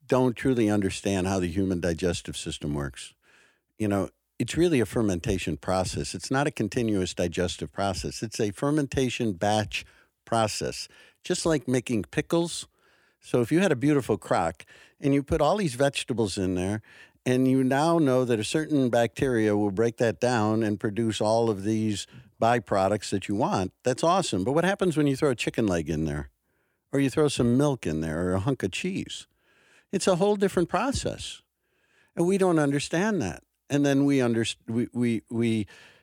don't truly understand how the human digestive system works you know it's really a fermentation process. It's not a continuous digestive process. It's a fermentation batch process, just like making pickles. So, if you had a beautiful crock and you put all these vegetables in there, and you now know that a certain bacteria will break that down and produce all of these byproducts that you want, that's awesome. But what happens when you throw a chicken leg in there, or you throw some milk in there, or a hunk of cheese? It's a whole different process. And we don't understand that. And then we, under, we, we, we,